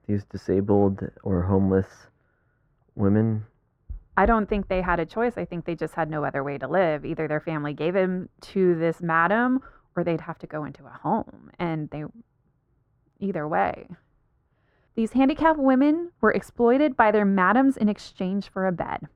These disabled or homeless women? I don't think they had a choice. I think they just had no other way to live. Either their family gave them to this madam or they'd have to go into a home. And they, either way. These handicapped women were exploited by their madams in exchange for a bed.